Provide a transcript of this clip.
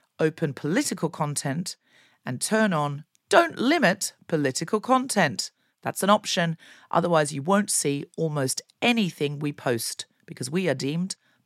open political content, and turn on don't limit political content. That's an option. Otherwise, you won't see almost anything we post because we are deemed